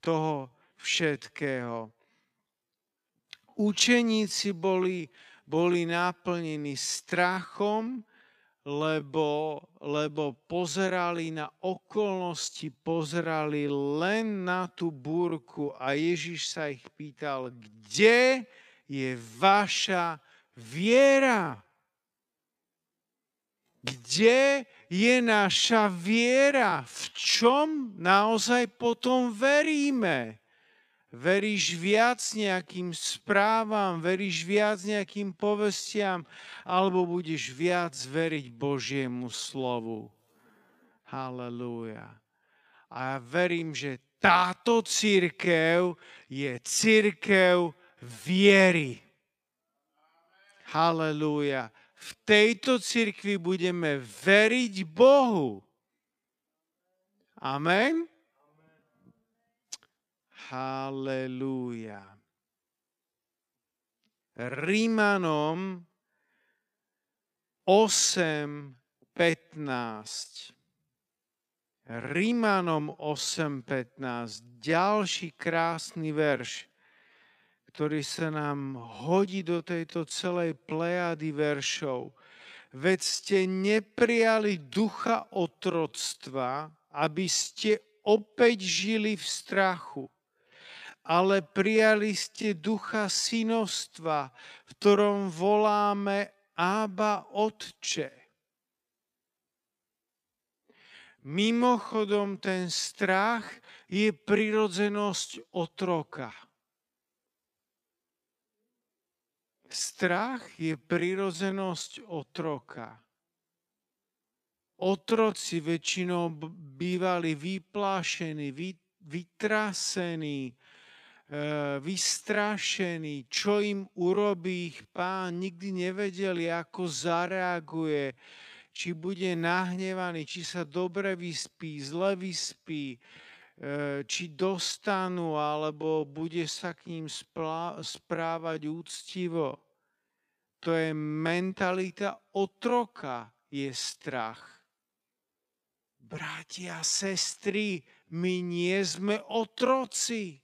toho všetkého. Učeníci boli, boli naplnení strachom, lebo, lebo pozerali na okolnosti, pozerali len na tú búrku a Ježiš sa ich pýtal, kde je vaša viera? Kde je naša viera? V čom naozaj potom veríme? Veríš viac nejakým správam, veríš viac nejakým povestiam alebo budeš viac veriť Božiemu slovu? Haleluja. A ja verím, že táto církev je církev viery. Halelúja. V tejto církvi budeme veriť Bohu. Amen? Haleluja. Rímanom 8.15. Rímanom 8.15. Ďalší krásny verš, ktorý sa nám hodí do tejto celej pleady veršov. Veď ste neprijali ducha otroctva, aby ste opäť žili v strachu, ale prijali ste ducha synostva, v ktorom voláme ⁇ Aba otče ⁇ Mimochodom, ten strach je prírodzenosť otroka. Strach je prírodzenosť otroka otroci väčšinou bývali vyplášení, vytrasení, vystrašení, čo im urobí ich pán, nikdy nevedeli, ako zareaguje, či bude nahnevaný, či sa dobre vyspí, zle vyspí, či dostanú, alebo bude sa k ním spra- správať úctivo. To je mentalita otroka, je strach. Bratia a sestry, my nie sme otroci.